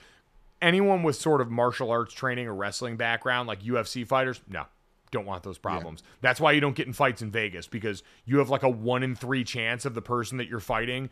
anyone with sort of martial arts training or wrestling background like ufc fighters no don't want those problems yeah. that's why you don't get in fights in vegas because you have like a one in three chance of the person that you're fighting